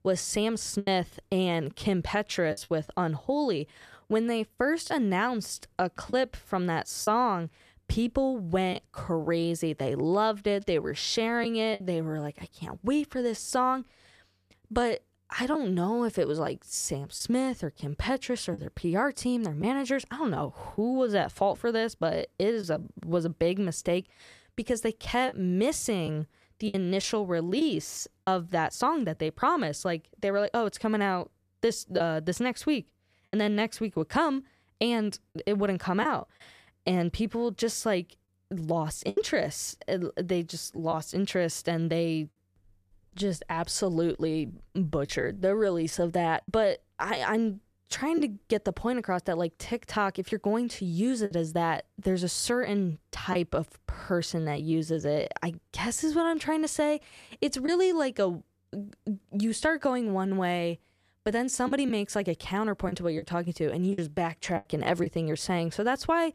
was Sam Smith and Kim Petrus with Unholy. When they first announced a clip from that song, people went crazy. They loved it. They were sharing it. They were like, "I can't wait for this song." But I don't know if it was like Sam Smith or Kim petrus or their PR team, their managers. I don't know who was at fault for this, but it is a was a big mistake. Because they kept missing the initial release of that song that they promised, like they were like, "Oh, it's coming out this uh, this next week," and then next week would come and it wouldn't come out, and people just like lost interest. They just lost interest, and they just absolutely butchered the release of that. But I, I'm trying to get the point across that like tiktok if you're going to use it as that there's a certain type of person that uses it i guess is what i'm trying to say it's really like a you start going one way but then somebody makes like a counterpoint to what you're talking to and you just backtrack in everything you're saying so that's why